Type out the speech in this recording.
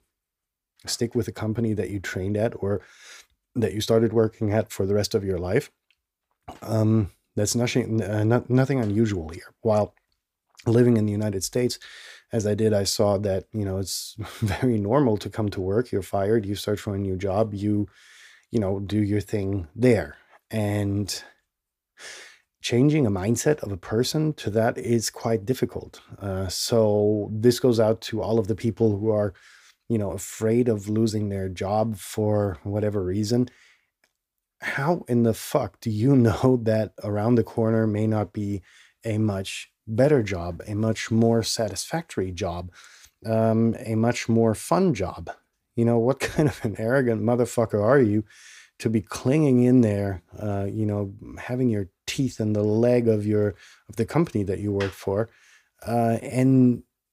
stick with a company that you trained at or that you started working at for the rest of your life um that's nothing uh, not, nothing unusual here while Living in the United States, as I did, I saw that, you know, it's very normal to come to work. You're fired, you search for a new job, you, you know, do your thing there. And changing a mindset of a person to that is quite difficult. Uh, so this goes out to all of the people who are, you know, afraid of losing their job for whatever reason. How in the fuck do you know that around the corner may not be a much Better job, a much more satisfactory job, um, a much more fun job. You know what kind of an arrogant motherfucker are you to be clinging in there? Uh, you know, having your teeth in the leg of your of the company that you work for, uh, and